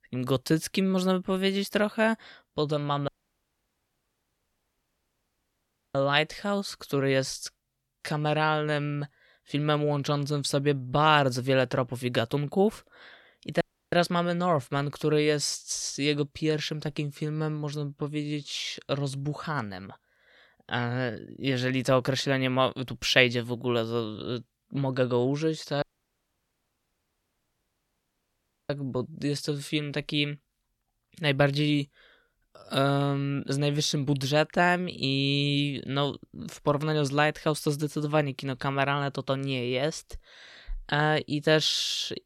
takim gotyckim, można by powiedzieć trochę. Potem mamy Lighthouse, który jest kameralnym filmem łączącym w sobie bardzo wiele tropów i gatunków. I teraz mamy Northman, który jest jego pierwszym takim filmem, można by powiedzieć, rozbuchanym. Jeżeli to określenie tu przejdzie w ogóle, to mogę go użyć, tak? bo jest to film taki najbardziej z najwyższym budżetem i no w porównaniu z Lighthouse to zdecydowanie kino to to nie jest. I też